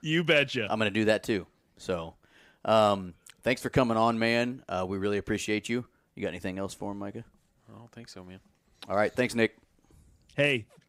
you betcha i'm going to do that too so um, thanks for coming on man uh, we really appreciate you you got anything else for him, micah i don't think so man all right thanks nick hey